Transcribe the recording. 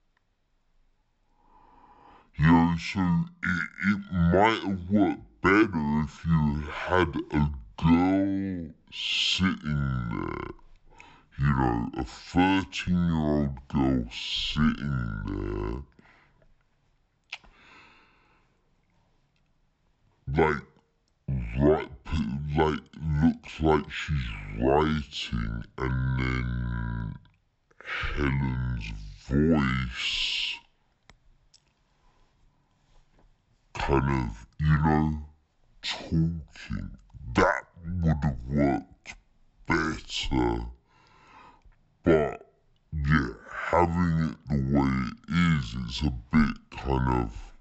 yo know, so it, it might have worked better if you had a girl sitting there you know a 13 year old girl sitting there like right like looks like she's writing and then helen's voice kind of you know talking that would have worked better but yeah having it the way it is it's a bit kind of